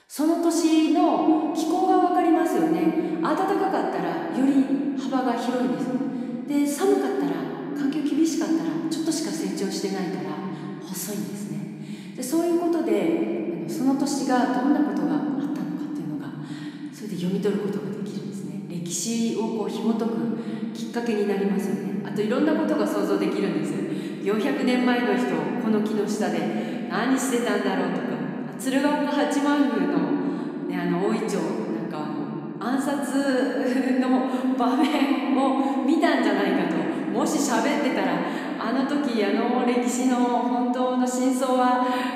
その年の気候がわかりますよね。暖かかったらより。幅が広いんです。で寒かったら環境厳しかったらちょっとしか成長してないから細いんですね。でそういうことであのその年がどんなことがあったのかっていうのがそれで読み取ることができるんですね。歴史をこう紐解くきっかけになりますよね。あといろんなことが想像できるんです。400年前の人この木の下で何してたんだろうとか。つるが丘八幡宮のねあの大井町なんかあの暗殺の場面を見たんじゃないかともし喋ってたらあの時あの歴史の本当の真相は